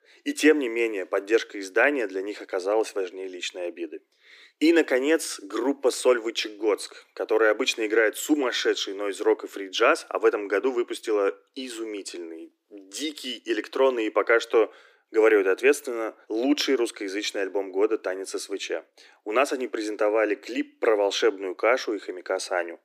И тем не менее, поддержка издания для них оказалась важнее личной обиды. И, наконец, группа Соль которая обычно играет сумасшедший нойз-рок и фри-джаз, а в этом году выпустила изумительный, дикий, электронный и пока что... Говорю это ответственно. Лучший русскоязычный альбом года «Танец СВЧ». У нас они презентовали клип про волшебную кашу и хомяка Саню.